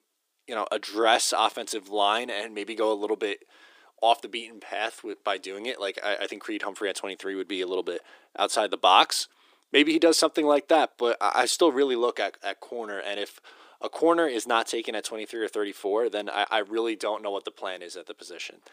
know, address offensive line and maybe go a little bit off the beaten path with, by doing it like I, I think creed humphrey at 23 would be a little bit outside the box maybe he does something like that but i still really look at, at corner and if a corner is not taken at 23 or 34, then I, I really don't know what the plan is at the position.